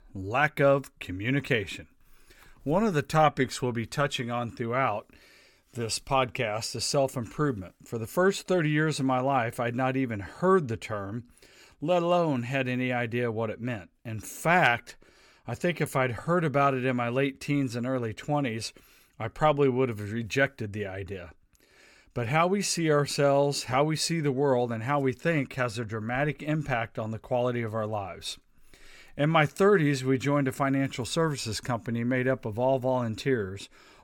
Lack of Communication. One of the topics we'll be touching on throughout this podcast is self improvement. For the first 30 years of my life, I'd not even heard the term, let alone had any idea what it meant. In fact, I think if I'd heard about it in my late teens and early 20s, I probably would have rejected the idea. But how we see ourselves, how we see the world, and how we think has a dramatic impact on the quality of our lives. In my 30s, we joined a financial services company made up of all volunteers